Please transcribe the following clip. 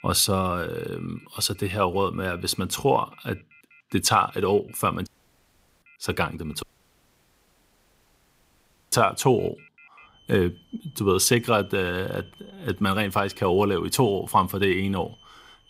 Og så, øh, og så det her råd med, at hvis man tror, at det tager et år, før man så gang det med to. tager to år. Øh, du ved, at sikre, at, at, at, man rent faktisk kan overleve i to år, frem for det ene år.